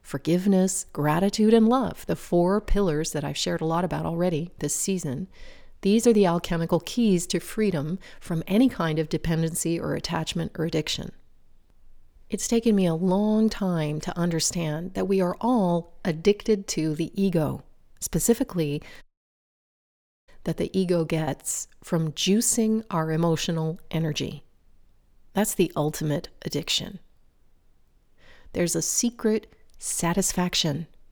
forgiveness, gratitude, and love, the four pillars that I've shared a lot about already this season. These are the alchemical keys to freedom from any kind of dependency or attachment or addiction. It's taken me a long time to understand that we are all addicted to the ego, specifically, that the ego gets from juicing our emotional energy. That's the ultimate addiction. There's a secret satisfaction